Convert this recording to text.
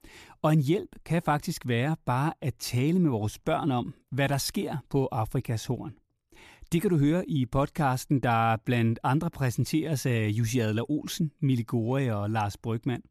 Og en hjælp kan faktisk være bare at tale med vores børn om, hvad der sker på Afrikas horn. Det kan du høre i podcasten, der blandt andre præsenteres af Jussi Adler Olsen, Mille og Lars Brygmand.